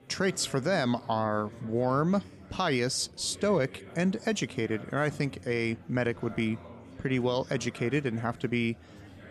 traits for them are warm, pious, stoic, and educated. And I think a medic would be pretty well educated and have to be